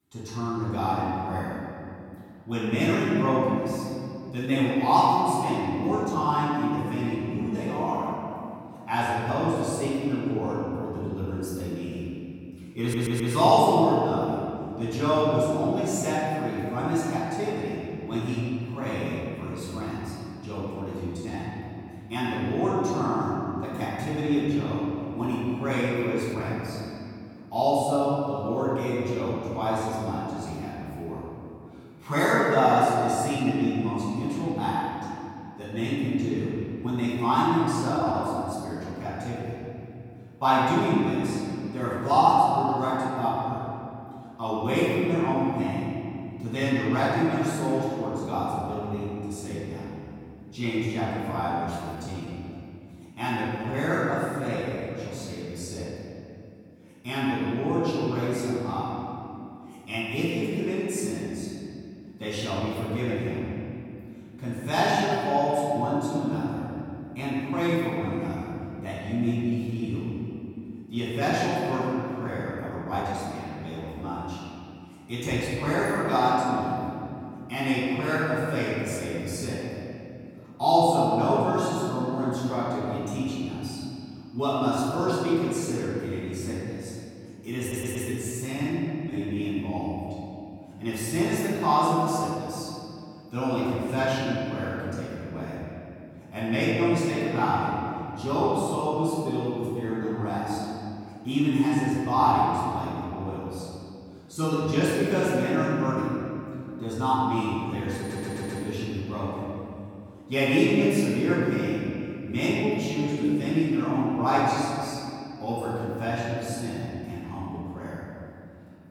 to turn to God in prayer. When men are in brokenness, then they will often spend more time in defending who they are as opposed to seeking the Lord for the deliverance they need. It is also worth noting. The job was only set free from his captivity when he prayed for his friends. Job 42:10. And the Lord turned the captivity of Job when he prayed for his friends. Also, the Lord gave Job twice as much as he had before. Prayer thus is seen to be the most integral act that men can do when they find themselves in spiritual captivity. By doing this, their thoughts are directed upward away from their own pain to then directing their souls towards God's ability to save them. James chapter 5 verse 15. And the prayer of faith shall save the sick, and the Lord shall raise him up. And if he have committed sins, they shall be forgiven him. Confess your faults one to another and pray for one another that you may be healed. The effectual fervent prayer of a righteous man availeth much. It takes prayer for God to move and a prayer of faith to save the sick. Also, no verses are more instructive in teaching us what must first be considered in any sickness. It is that sin may be involved. And if sin is the cause of the sickness, then only confession and prayer can take it away. And make no mistake about it, Job's soul was filled with fear and unrest. Even as his body was plagued with boils, so that just because men are hurting does not mean that they are sufficiently broken. Yet even in severe pain, men will choose defending their own righteousness over confession of sin and humble prayer.